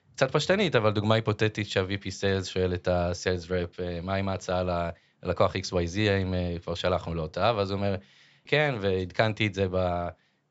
קצת פשטנית, אבל דוגמה היפותטית שה-VP Sales שואל את ה- SalesRap, מה עם ההצעה ללקוח XYZ, האם כבר שלחנו לו לא ואז הוא אומר, כן, ועדכנתי את זה